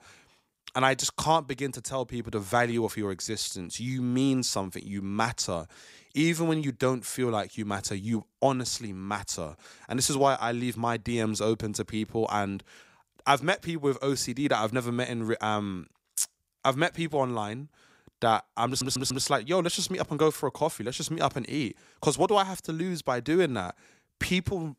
and i just can't begin to tell people the value of your existence you mean something you matter even when you don't feel like you matter you honestly matter and this is why i leave my dms open to people and i've met people with ocd that i've never met in um i've met people online that i'm just like yo let's just meet up and go for a coffee let's just meet up and eat cuz what do i have to lose by doing that people